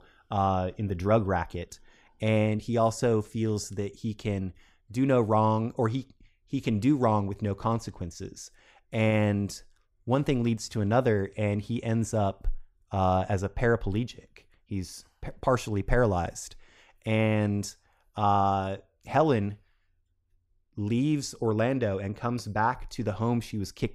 uh in the drug racket and he also feels that he can do no wrong or he he can do wrong with no consequences and one thing leads to another and he ends up uh as a paraplegic he's pa- partially paralyzed and uh Helen leaves Orlando and comes back to the home she was